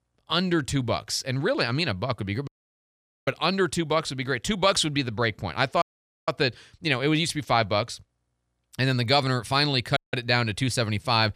under two bucks. And really, I mean a buck would be great, but under two bucks would be great. Two bucks would be the break point. I thought that, you know, it would used to be five bucks, and then the governor finally cut it down to two seventy-five,